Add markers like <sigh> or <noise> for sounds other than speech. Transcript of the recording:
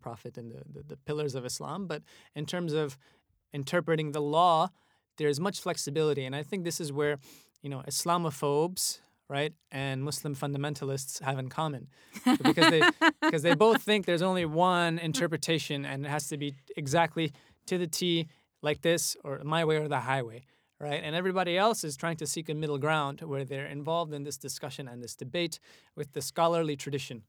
and the, the, the pillars of islam. but in terms of interpreting the law, there is much flexibility. and i think this is where, you know, islamophobes, right, and muslim fundamentalists have in common. But because they, <laughs> they both think there's only one interpretation and it has to be exactly to the t like this or my way or the highway right and everybody else is trying to seek a middle ground where they're involved in this discussion and this debate with the scholarly tradition